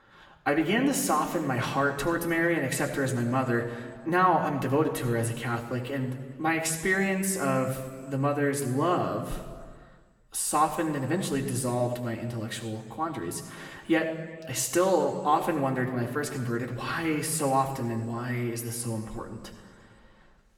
I began to soften my heart towards Mary and accept her as my mother. Now I'm devoted to her as a Catholic, and my experience of the mother's love softened and eventually dissolved my intellectual quandaries. Yet I still often wondered when I first converted why so often and why is this so important?